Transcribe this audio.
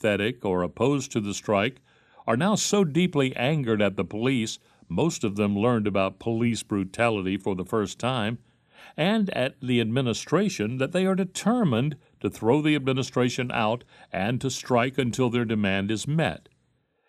or opposed to the strike, are now so deeply angered at the police-most of them learned about police brutality for the first time-and at the administration that they are determined to throw the administration out and to strike until their demand is met.